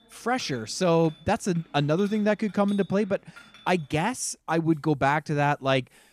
fresher. So that's an, another thing that could come into play. But I guess I would go back to that. Like,